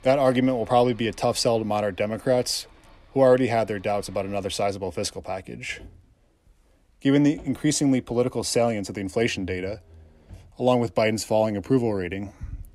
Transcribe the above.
that argument will probably be a tough sell to moderate democrats who already had their doubts about another sizable fiscal package Given the increasingly political salience of the inflation data, along with Biden's falling approval rating,